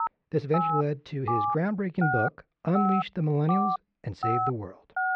This eventually led to his groundbreaking book, Unleash the Millennials and Save the World.